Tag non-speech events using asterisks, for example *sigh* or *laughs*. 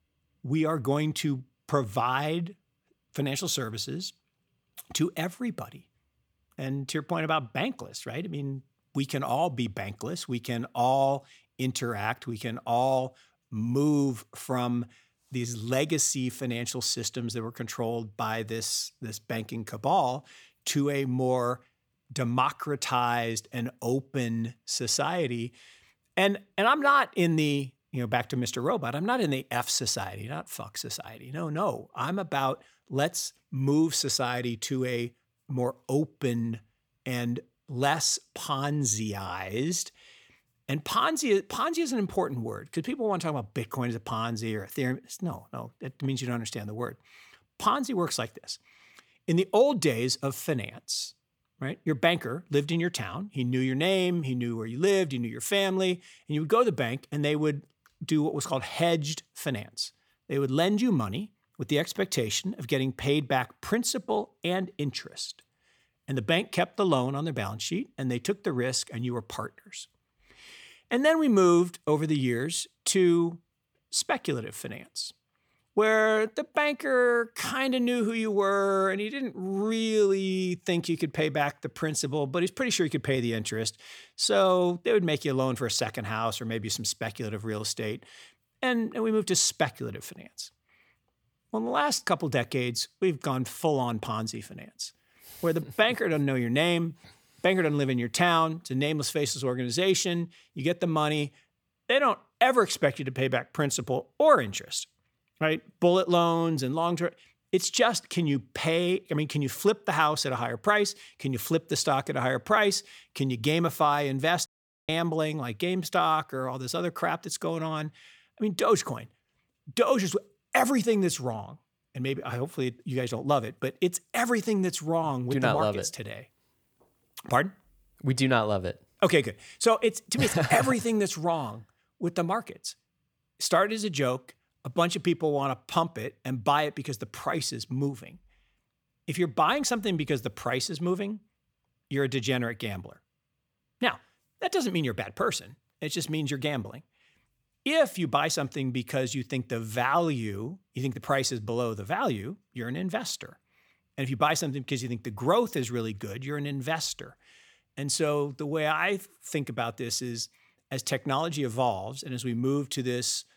we are going to provide financial services to everybody. And to your point about bank lists, right? I mean, we can all be bankless. We can all interact. We can all move from these legacy financial systems that were controlled by this, this banking cabal to a more democratized and open society. And and I'm not in the, you know, back to Mr. Robot, I'm not in the F society, not fuck society. No, no. I'm about let's move society to a more open and Less Ponziized. And Ponzi, Ponzi is an important word because people want to talk about Bitcoin as a Ponzi or Ethereum. It's, no, no, that means you don't understand the word. Ponzi works like this. In the old days of finance, right, your banker lived in your town. He knew your name, he knew where you lived, he knew your family, and you would go to the bank and they would do what was called hedged finance. They would lend you money with the expectation of getting paid back principal and interest. And the bank kept the loan on their balance sheet and they took the risk and you were partners. And then we moved over the years to speculative finance, where the banker kind of knew who you were and he didn't really think you could pay back the principal, but he's pretty sure he could pay the interest. So they would make you a loan for a second house or maybe some speculative real estate. And we moved to speculative finance. Well, in the last couple decades, we've gone full on Ponzi finance. Where the banker doesn't know your name, banker doesn't live in your town, it's a nameless, faceless organization, you get the money. They don't ever expect you to pay back principal or interest, right? Bullet loans and long term. It's just can you pay? I mean, can you flip the house at a higher price? Can you flip the stock at a higher price? Can you gamify investing gambling like GameStock or all this other crap that's going on? I mean, Dogecoin. Doge is with everything that's wrong. And maybe I hopefully you guys don't love it, but it's everything that's wrong with do the not markets love it. today. Pardon? We do not love it. Okay, good. So it's to me, it's *laughs* everything that's wrong with the markets. Started as a joke, a bunch of people want to pump it and buy it because the price is moving. If you're buying something because the price is moving, you're a degenerate gambler. Now, that doesn't mean you're a bad person. It just means you're gambling. If you buy something because you think the value, you think the price is below the value, you're an investor. And if you buy something because you think the growth is really good, you're an investor. And so the way I think about this is as technology evolves and as we move to this